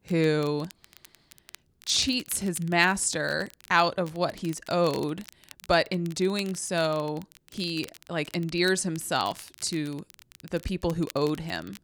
who cheats his master out of what he's owed, but in doing so, he like endears himself to the people who owed him,